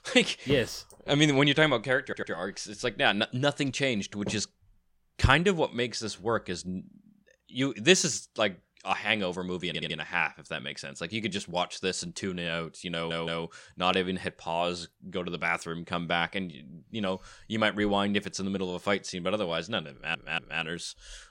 Like yes. I mean, when you're talking about character arcs, it's like yeah, no, nothing changed, which is kind of what makes this work. Is you this is like. A hangover movie and a half, if that makes sense. Like you could just watch this and tune it out. You know, not even hit pause. Go to the bathroom, come back, and you, you know, you might rewind if it's in the middle of a fight scene. But otherwise, none of it matters.